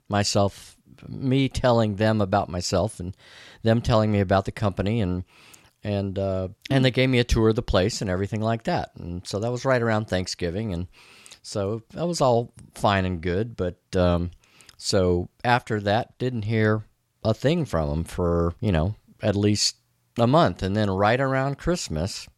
myself, me telling them about myself, and them telling me about the company, and. And uh, and they gave me a tour of the place and everything like that, and so that was right around Thanksgiving, and so that was all fine and good. But um, so after that, didn't hear a thing from them for you know at least a month, and then right around Christmas